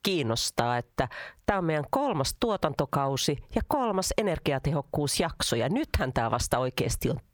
kiinnostaa, että tämä on meidän kolmas tuotantokausi ja kolmas energiatehokkuusjakso. Ja nythän tämä vasta oikeasti on